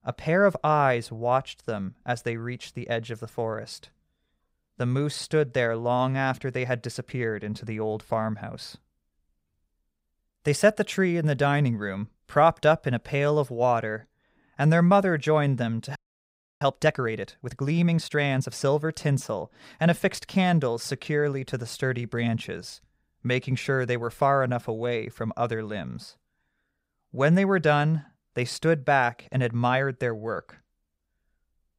A pair of eyes watched them as they reached the edge of the forest. The moose stood there long after they had disappeared into the old farmhouse. They set the tree in the dining room. Propped up in a pail of water, and their mother joined them to help decorate it with gleaming strands of silver tinsel and affixed candles securely to the sturdy branches, making sure they were far enough away from other limbs. When they were done, they stood back and admired their work.